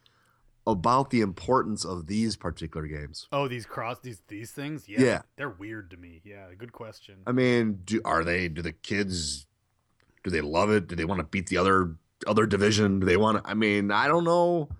about the importance of these particular games. Oh, these cross these these things. Yeah, yeah. they're weird to me. Yeah, good question. I mean, do are they? Do the kids? Do they love it? Do they want to beat the other other division? Do they want to, I mean, I don't know.